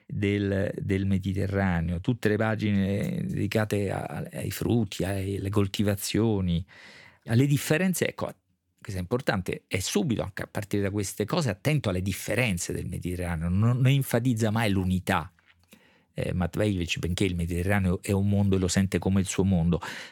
del, del Mediterraneo, tutte le pagine dedicate a, ai frutti, ai, alle coltivazioni, alle differenze. Ecco, che sia importante è subito anche a partire da queste cose attento alle differenze del Mediterraneo, non, non enfatizza mai l'unità eh, Matvejevic, benché il Mediterraneo è un mondo e lo sente come il suo mondo